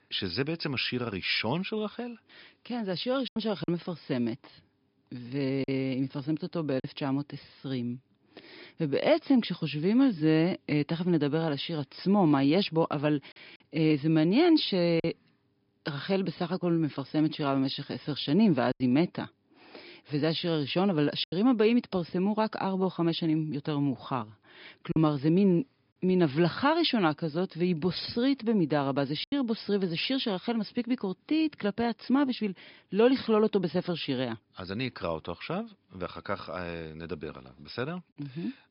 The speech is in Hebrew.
שזה בעצם השיר הראשון של רחל? כן, זה השיר הראשון שרחל מפרסמת, והיא מפרסמת אותו ב-1920. ובעצם כשחושבים על זה, תכף נדבר על השיר עצמו, מה יש בו, אבל אה, זה מעניין שרחל בסך הכל מפרסמת שירה במשך עשר שנים, ואז היא מתה. וזה השיר הראשון, אבל השירים הבאים התפרסמו רק ארבע או חמש שנים יותר מאוחר. כלומר, זה מין, מין הבלחה ראשונה כזאת, והיא בוסרית במידה רבה. זה שיר בוסרי, וזה שיר שרחל מספיק ביקורתית כלפי עצמה בשביל לא לכלול אותו בספר שיריה. אז אני אקרא אותו עכשיו, ואחר כך אה, נדבר עליו, בסדר? Mm-hmm.